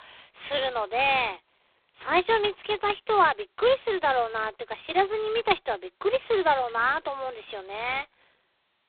するので最初見つけた人はびっくりするだろうなっていうか知らずに見た人はびっくりするだろうなと思うんですよね